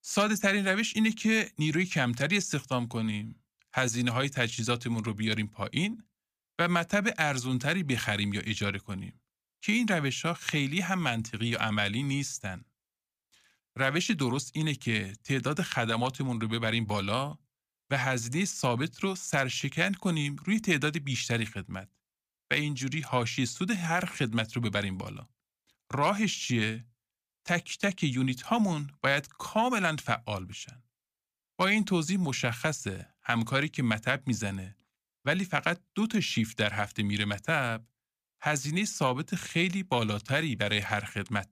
ساده ترین روش اینه که نیروی کمتری استخدام کنیم، هزینه های تجهیزاتمون رو بیاریم پایین و مطب ارزونتری بخریم یا اجاره کنیم که این روش ها خیلی هم منطقی و عملی نیستن. روش درست اینه که تعداد خدماتمون رو ببریم بالا و هزینه ثابت رو سرشکن کنیم روی تعداد بیشتری خدمت. و اینجوری هاشی سود هر خدمت رو ببریم بالا. راهش چیه؟ تک تک یونیت هامون باید کاملا فعال بشن. با این توضیح مشخصه همکاری که متب میزنه ولی فقط دو تا شیفت در هفته میره متب هزینه ثابت خیلی بالاتری برای هر خدمت